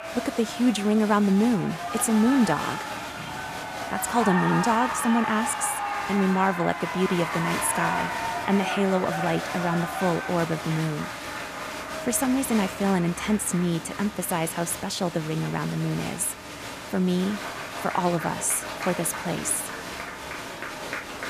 Look at the huge ring around the moon. It's a moon dog. That's called a moon dog, someone asks, and we marvel at the beauty of the night sky and the halo of light around the full orb of the moon. For some reason, I feel an intense need to emphasize how special the ring around the moon is for me, for all of us, for this place.